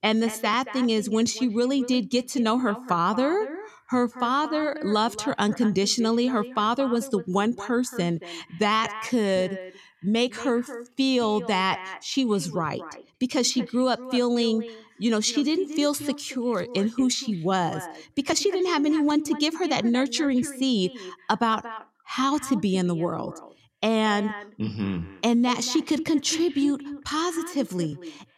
And the sad thing is, when she really did get to know her father, her father loved her unconditionally. Her father was the one person that could make her feel that she was right because she grew up feeling you know she didn't feel secure in who she was because she didn't have anyone to give her that nurturing seed about how to be in the world and mm-hmm. and that she could contribute positively